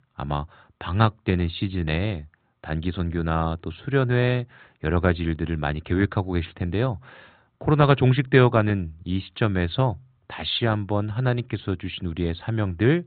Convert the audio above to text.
아마 방학되는 시즌에 단기선교나 또 수련회 여러가지 일들을 많이 계획하고 계실 텐데요 코로나가 종식되어 가는 이 시점에서 다시 한번 하나님께서 주신 우리의 사명들